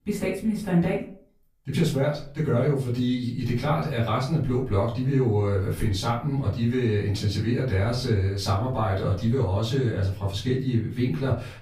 blive statsminister en dag? Det bliver svært. Det gør det jo fordi i det er klart at resten af blå blok, de vil jo finde sammen og de vil intensivere deres samarbejde og de vil også altså fra forskellige vinkler